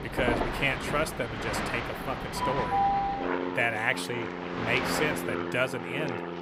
because we can't trust them to just take a fucking story that actually makes sense that doesn't end